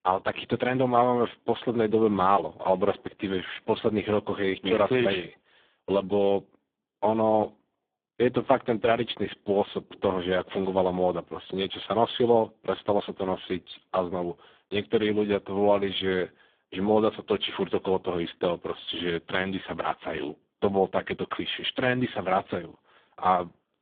ale takýchto trendov máme v poslednej dobe málo, alebo respektíve už v posledných rokoch je ich čoraz menej. Lebo ono, je to fakt ten tradičný spôsob toho, že ak fungovala móda. Proste niečo sa nosilo, prestalo sa to nosiť a znovu. Niektorí ľudia to volali, že, že móda sa točí furt okolo toho istého, Proste, že trendy sa vracajú. To bolo takéto kvíše, že trendy sa vracajú. A